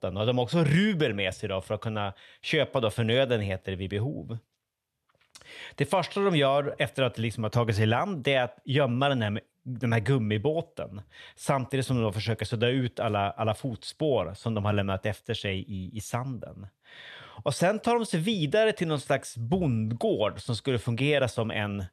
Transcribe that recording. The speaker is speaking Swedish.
Och de har också rubel med sig då för att kunna köpa då förnödenheter vid behov. Det första de gör efter att de liksom har tagit sig i land det är att gömma den här, den här gummibåten samtidigt som de då försöker sudda ut alla, alla fotspår som de har lämnat efter sig i, i sanden. Och Sen tar de sig vidare till någon slags bondgård som skulle fungera som en